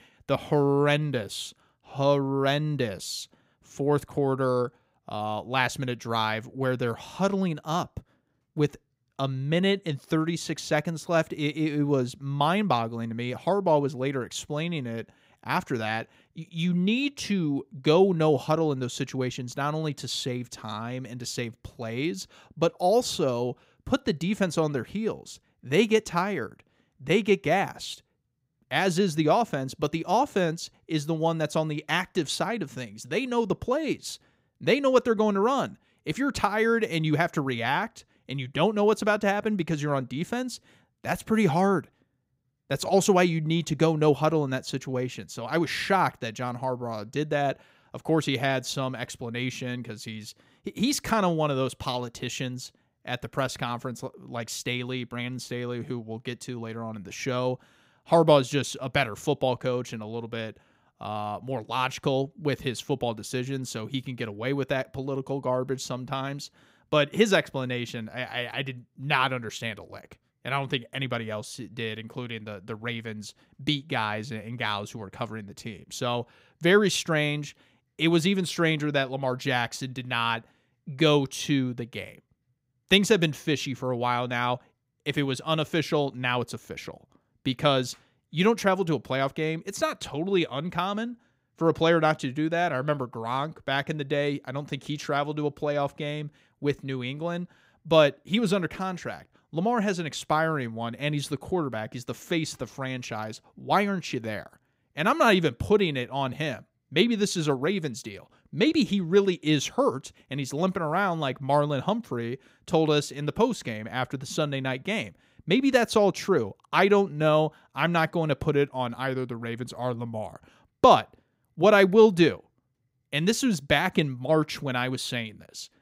the horrendous, horrendous fourth quarter, uh, last minute drive where they're huddling up with a minute and thirty six seconds left. It, it was mind boggling to me. Harbaugh was later explaining it. After that, you need to go no huddle in those situations, not only to save time and to save plays, but also put the defense on their heels. They get tired, they get gassed, as is the offense, but the offense is the one that's on the active side of things. They know the plays, they know what they're going to run. If you're tired and you have to react and you don't know what's about to happen because you're on defense, that's pretty hard. That's also why you need to go no huddle in that situation. So I was shocked that John Harbaugh did that. Of course, he had some explanation because he's, he's kind of one of those politicians at the press conference, like Staley, Brandon Staley, who we'll get to later on in the show. Harbaugh is just a better football coach and a little bit uh, more logical with his football decisions. So he can get away with that political garbage sometimes. But his explanation, I, I, I did not understand a lick and i don't think anybody else did including the, the ravens beat guys and gals who were covering the team so very strange it was even stranger that lamar jackson did not go to the game things have been fishy for a while now if it was unofficial now it's official because you don't travel to a playoff game it's not totally uncommon for a player not to do that i remember gronk back in the day i don't think he traveled to a playoff game with new england but he was under contract. Lamar has an expiring one and he's the quarterback. He's the face of the franchise. Why aren't you there? And I'm not even putting it on him. Maybe this is a Ravens deal. Maybe he really is hurt and he's limping around like Marlon Humphrey told us in the postgame after the Sunday night game. Maybe that's all true. I don't know. I'm not going to put it on either the Ravens or Lamar. But what I will do, and this was back in March when I was saying this.